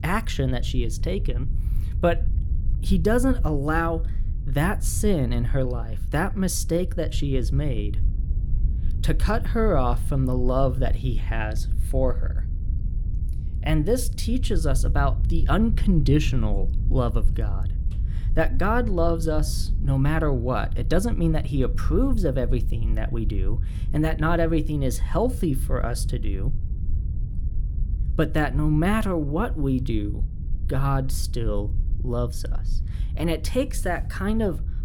action that she has taken. But he doesn't allow that sin in her life, that mistake that she has made, to cut her off from the love that he has for her. And this teaches us about the unconditional love of God. That God loves us no matter what. It doesn't mean that He approves of everything that we do and that not everything is healthy for us to do, but that no matter what we do, God still loves us. And it takes that kind of